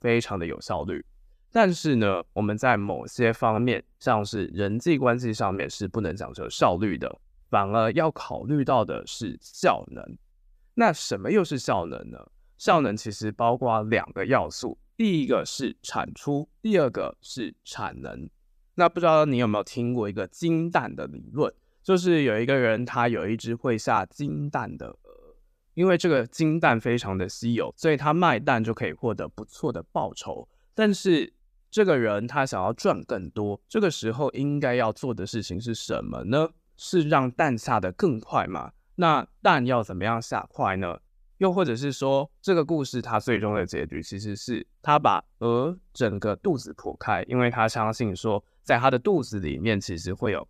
常的有效率。但是呢，我们在某些方面，像是人际关系上面是不能讲究效率的，反而要考虑到的是效能。那什么又是效能呢？效能其实包括两个要素，第一个是产出，第二个是产能。那不知道你有没有听过一个金蛋的理论，就是有一个人他有一只会下金蛋的鹅，因为这个金蛋非常的稀有，所以他卖蛋就可以获得不错的报酬，但是。这个人他想要赚更多，这个时候应该要做的事情是什么呢？是让蛋下得更快吗？那蛋要怎么样下快呢？又或者是说，这个故事它最终的结局其实是他把鹅、呃、整个肚子剖开，因为他相信说，在他的肚子里面其实会有